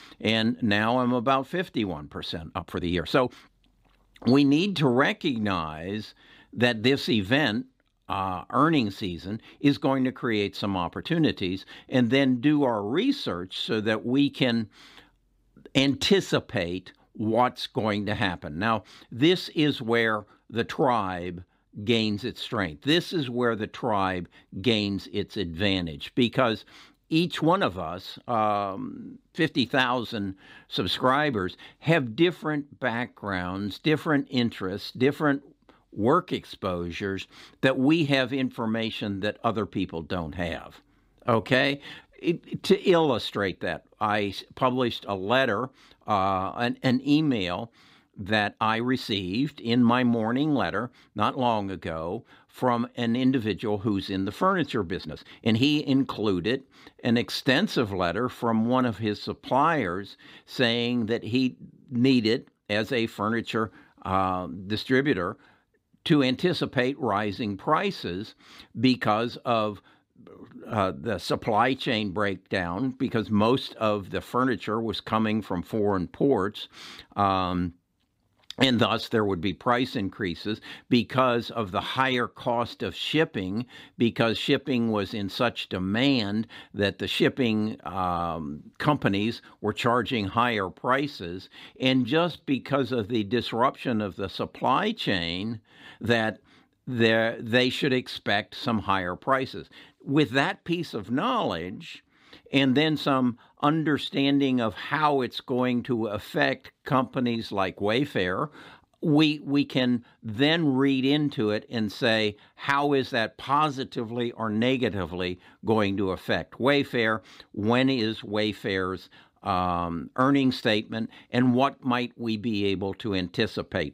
and now i'm about 51% up for the year so we need to recognize that this event uh, earning season is going to create some opportunities and then do our research so that we can anticipate what's going to happen now this is where the tribe Gains its strength. This is where the tribe gains its advantage because each one of us, um, 50,000 subscribers, have different backgrounds, different interests, different work exposures that we have information that other people don't have. Okay, it, to illustrate that, I published a letter, uh, an, an email. That I received in my morning letter not long ago from an individual who's in the furniture business. And he included an extensive letter from one of his suppliers saying that he needed, as a furniture uh, distributor, to anticipate rising prices because of. Uh, the supply chain breakdown because most of the furniture was coming from foreign ports um, and thus there would be price increases because of the higher cost of shipping because shipping was in such demand that the shipping um, companies were charging higher prices and just because of the disruption of the supply chain that they should expect some higher prices with that piece of knowledge and then some understanding of how it's going to affect companies like wayfair we we can then read into it and say how is that positively or negatively going to affect wayfair when is wayfair's um, Earning statement, and what might we be able to